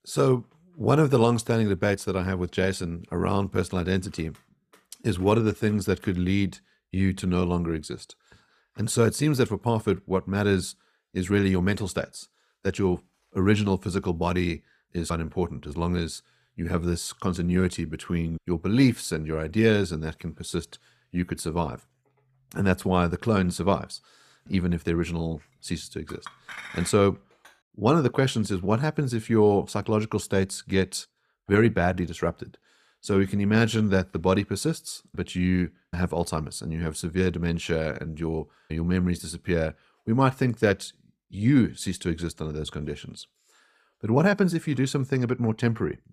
So one of the longstanding debates that I have with Jason around personal identity is what are the things that could lead you to no longer exist? And so it seems that for Parfit, what matters is really your mental states, that your original physical body is unimportant, as long as you have this continuity between your beliefs and your ideas, and that can persist you could survive, and that's why the clone survives, even if the original ceases to exist. And so, one of the questions is: What happens if your psychological states get very badly disrupted? So we can imagine that the body persists, but you have Alzheimer's and you have severe dementia, and your your memories disappear. We might think that you cease to exist under those conditions. But what happens if you do something a bit more temporary?